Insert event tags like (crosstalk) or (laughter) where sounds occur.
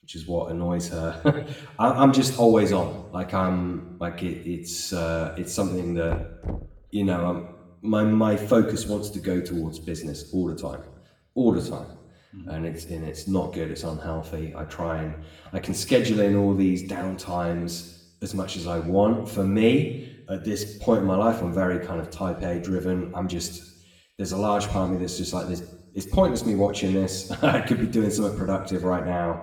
is what annoys her. (laughs) I'm just always on. Like I'm like it, it's uh, it's something that, you know, I'm, my my focus wants to go towards business all the time, all the time, mm. and it's and it's not good. It's unhealthy. I try and I can schedule in all these downtimes as much as I want for me. At this point in my life, I'm very kind of type A driven. I'm just. There's a large part of me that's just like this. It's pointless me watching this. (laughs) I could be doing something productive right now.